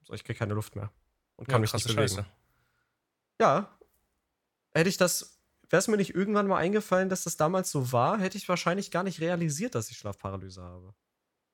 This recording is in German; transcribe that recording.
So, ich krieg keine Luft mehr. Und kann ja, mich was bewegen. Ja. Hätte ich das, wäre es mir nicht irgendwann mal eingefallen, dass das damals so war, hätte ich wahrscheinlich gar nicht realisiert, dass ich Schlafparalyse habe.